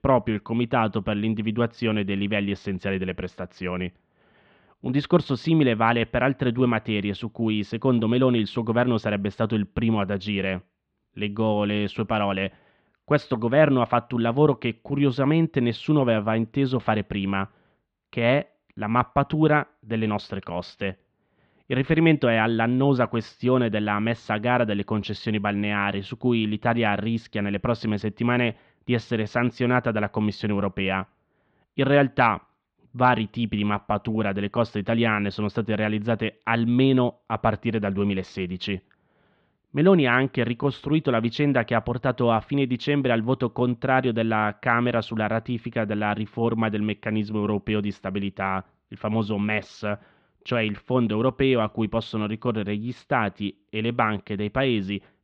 proprio il Comitato per l'individuazione dei livelli essenziali delle prestazioni. Un discorso simile vale per altre due materie su cui, secondo Meloni, il suo governo sarebbe stato il primo ad agire. Leggo le sue parole. Questo governo ha fatto un lavoro che curiosamente nessuno aveva inteso fare prima, che è la mappatura delle nostre coste. Il riferimento è all'annosa questione della messa a gara delle concessioni balneari, su cui l'Italia rischia nelle prossime settimane di essere sanzionata dalla Commissione europea. In realtà, vari tipi di mappatura delle coste italiane sono state realizzate almeno a partire dal 2016. Meloni ha anche ricostruito la vicenda che ha portato a fine dicembre al voto contrario della Camera sulla ratifica della riforma del Meccanismo europeo di stabilità, il famoso MES cioè il fondo europeo a cui possono ricorrere gli stati e le banche dei paesi